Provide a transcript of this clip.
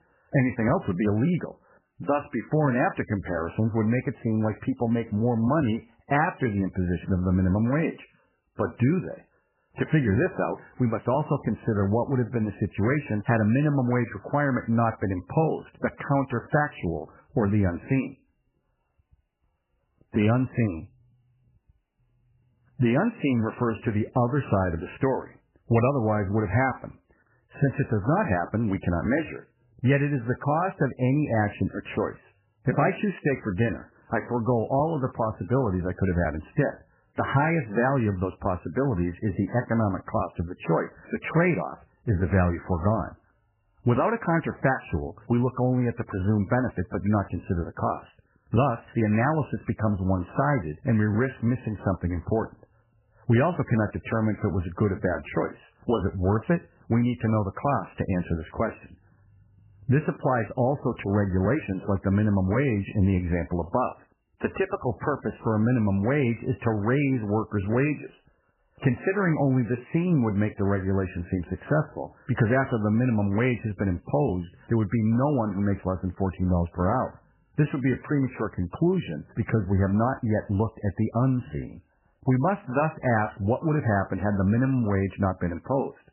Anything else would be illegal. Thus, before and after comparisons would make it seem like people make more money after the imposition of the minimum wage. But do they? to figure this out we must also consider what would have been the situation had a minimum wage requirement not been imposed the counterfactual or the unseen the unseen the unseen refers to the other side of the story what otherwise would have happened. since it does not happen we cannot measure it yet it is the cost of any action or choice if i choose steak for dinner i forego all of the possibilities i could have had instead. The highest value of those possibilities is the economic cost of the choice. The trade off is the value foregone. Without a counterfactual, we look only at the presumed benefit but do not consider the cost. Thus, the analysis becomes one sided and we risk missing something important. We also cannot determine if it was a good or bad choice. Was it worth it? We need to know the cost to answer this question. This applies also to regulations like the minimum wage in the example above. The typical purpose for a minimum wage is to raise workers' wages. Considering only the seen would make the regulation seem successful, because after the minimum wage has been imposed, there would be no one who makes less than $14 per hour. This would be a premature conclusion, because we have not yet looked at the unseen. We must thus ask what would have happened had the minimum wage not been imposed.